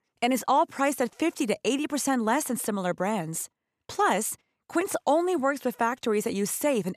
and is all priced at 50 to 80% less than similar brands plus Quince only works with factories that use safe and